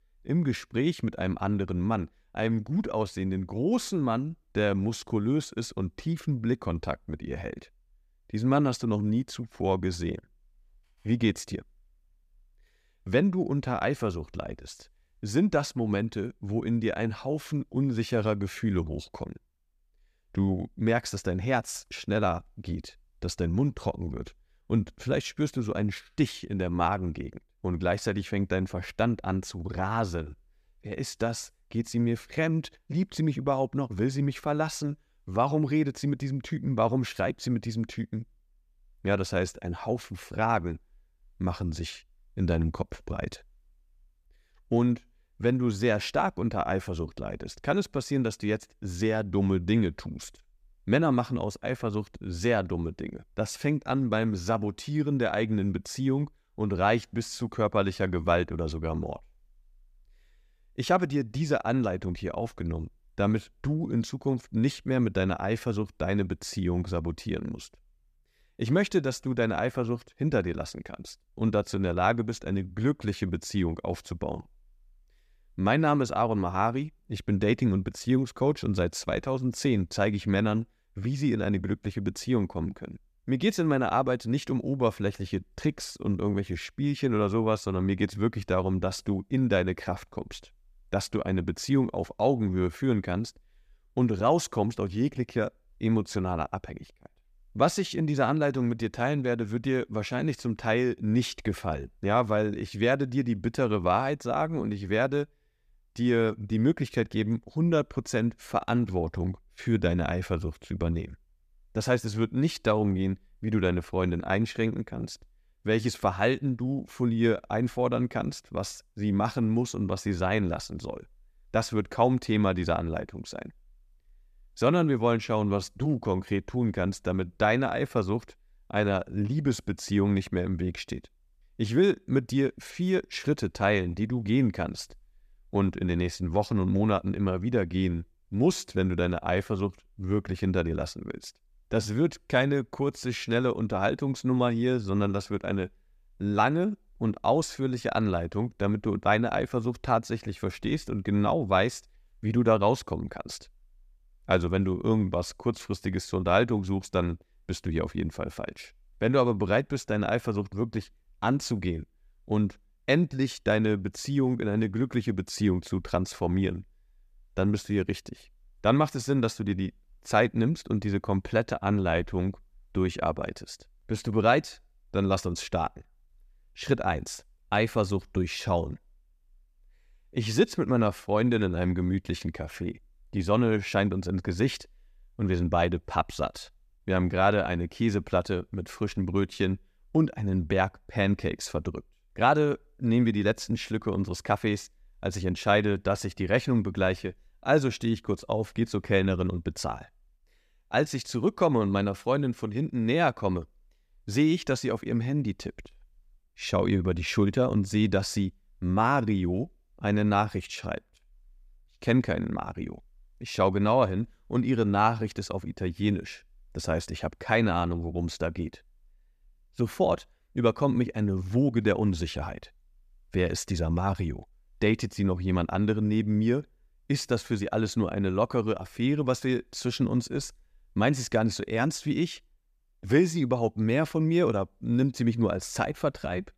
im Gespräch mit einem anderen Mann, einem gut aussehenden, großen Mann, der muskulös ist und tiefen Blickkontakt mit ihr hält. Diesen Mann hast du noch nie zuvor gesehen. Wie geht's dir? Wenn du unter Eifersucht leidest, sind das Momente, wo in dir ein Haufen unsicherer Gefühle hochkommen. Du merkst, dass dein Herz schneller geht, dass dein Mund trocken wird und vielleicht spürst du so einen Stich in der Magengegend und gleichzeitig fängt dein Verstand an zu raseln. Wer ist das? Geht sie mir fremd? Liebt sie mich überhaupt noch? Will sie mich verlassen? Warum redet sie mit diesem Typen? Warum schreibt sie mit diesem Typen? Ja, das heißt, ein Haufen Fragen machen sich in deinem Kopf breit. Und wenn du sehr stark unter Eifersucht leidest, kann es passieren, dass du jetzt sehr dumme Dinge tust. Männer machen aus Eifersucht sehr dumme Dinge. Das fängt an beim Sabotieren der eigenen Beziehung und reicht bis zu körperlicher Gewalt oder sogar Mord. Ich habe dir diese Anleitung hier aufgenommen, damit du in Zukunft nicht mehr mit deiner Eifersucht deine Beziehung sabotieren musst. Ich möchte, dass du deine Eifersucht hinter dir lassen kannst und dazu in der Lage bist, eine glückliche Beziehung aufzubauen. Mein Name ist Aaron Mahari, ich bin Dating- und Beziehungscoach und seit 2010 zeige ich Männern, wie sie in eine glückliche Beziehung kommen können. Mir geht es in meiner Arbeit nicht um oberflächliche Tricks und irgendwelche Spielchen oder sowas, sondern mir geht es wirklich darum, dass du in deine Kraft kommst, dass du eine Beziehung auf Augenhöhe führen kannst und rauskommst aus jeglicher emotionaler Abhängigkeit. Was ich in dieser Anleitung mit dir teilen werde, wird dir wahrscheinlich zum Teil nicht gefallen. Ja, weil ich werde dir die bittere Wahrheit sagen und ich werde dir die Möglichkeit geben, 100% Verantwortung für deine Eifersucht zu übernehmen. Das heißt, es wird nicht darum gehen, wie du deine Freundin einschränken kannst, welches Verhalten du von ihr einfordern kannst, was sie machen muss und was sie sein lassen soll. Das wird kaum Thema dieser Anleitung sein. Sondern wir wollen schauen, was du konkret tun kannst, damit deine Eifersucht einer Liebesbeziehung nicht mehr im Weg steht. Ich will mit dir vier Schritte teilen, die du gehen kannst. Und in den nächsten Wochen und Monaten immer wieder gehen musst, wenn du deine Eifersucht wirklich hinter dir lassen willst. Das wird keine kurze, schnelle Unterhaltungsnummer hier, sondern das wird eine lange und ausführliche Anleitung, damit du deine Eifersucht tatsächlich verstehst und genau weißt, wie du da rauskommen kannst. Also, wenn du irgendwas kurzfristiges zur Unterhaltung suchst, dann bist du hier auf jeden Fall falsch. Wenn du aber bereit bist, deine Eifersucht wirklich anzugehen und Endlich deine Beziehung in eine glückliche Beziehung zu transformieren. Dann bist du hier richtig. Dann macht es Sinn, dass du dir die Zeit nimmst und diese komplette Anleitung durcharbeitest. Bist du bereit? Dann lass uns starten. Schritt 1. Eifersucht durchschauen. Ich sitze mit meiner Freundin in einem gemütlichen Café. Die Sonne scheint uns ins Gesicht und wir sind beide pappsatt. Wir haben gerade eine Käseplatte mit frischen Brötchen und einen Berg Pancakes verdrückt. Gerade nehmen wir die letzten Schlücke unseres Kaffees, als ich entscheide, dass ich die Rechnung begleiche, also stehe ich kurz auf, gehe zur Kellnerin und bezahle. Als ich zurückkomme und meiner Freundin von hinten näher komme, sehe ich, dass sie auf ihrem Handy tippt. Ich schaue ihr über die Schulter und sehe, dass sie Mario eine Nachricht schreibt. Ich kenne keinen Mario. Ich schaue genauer hin und ihre Nachricht ist auf Italienisch. Das heißt, ich habe keine Ahnung, worum es da geht. Sofort überkommt mich eine Woge der Unsicherheit. Wer ist dieser Mario? Datet sie noch jemand anderen neben mir? Ist das für sie alles nur eine lockere Affäre, was hier zwischen uns ist? Meint sie es gar nicht so ernst wie ich? Will sie überhaupt mehr von mir oder nimmt sie mich nur als Zeitvertreib?